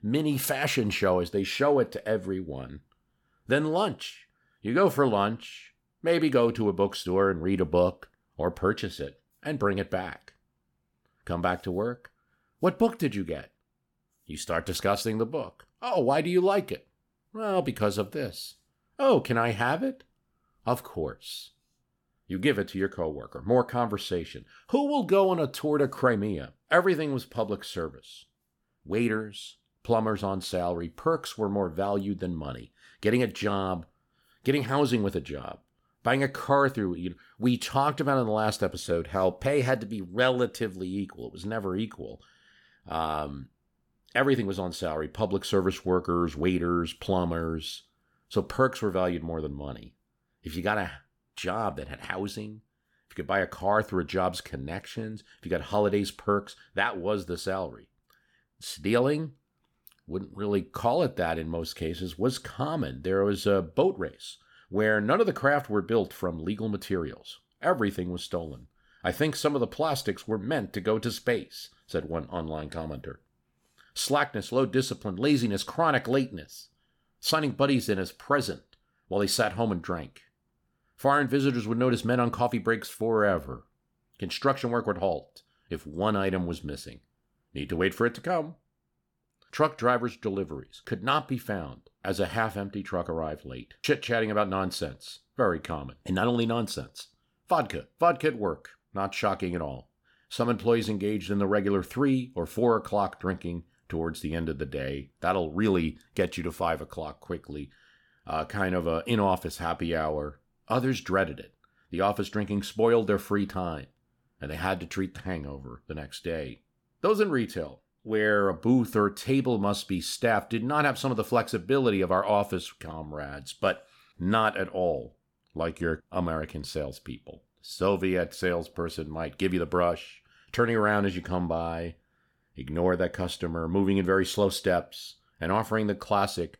mini fashion show as they show it to everyone. Then lunch. You go for lunch. Maybe go to a bookstore and read a book, or purchase it, and bring it back. Come back to work. What book did you get? You start discussing the book. Oh, why do you like it? Well, because of this. Oh, can I have it? Of course. You give it to your co worker. More conversation. Who will go on a tour to Crimea? Everything was public service. Waiters, plumbers on salary. Perks were more valued than money. Getting a job, getting housing with a job, buying a car through. We talked about in the last episode how pay had to be relatively equal, it was never equal. Um, everything was on salary. Public service workers, waiters, plumbers. So, perks were valued more than money. If you got a job that had housing, if you could buy a car through a job's connections, if you got holidays perks, that was the salary. Stealing, wouldn't really call it that in most cases, was common. There was a boat race where none of the craft were built from legal materials, everything was stolen. I think some of the plastics were meant to go to space, said one online commenter. Slackness, low discipline, laziness, chronic lateness signing buddies in as present while they sat home and drank foreign visitors would notice men on coffee breaks forever construction work would halt if one item was missing need to wait for it to come truck drivers deliveries could not be found as a half empty truck arrived late chit-chatting about nonsense very common and not only nonsense vodka vodka at work not shocking at all some employees engaged in the regular 3 or 4 o'clock drinking towards the end of the day, that'll really get you to five o'clock quickly. A uh, kind of an in-office happy hour. Others dreaded it. The office drinking spoiled their free time, and they had to treat the hangover the next day. Those in retail, where a booth or a table must be staffed, did not have some of the flexibility of our office comrades, but not at all like your American salespeople. Soviet salesperson might give you the brush, turning around as you come by, Ignore that customer, moving in very slow steps, and offering the classic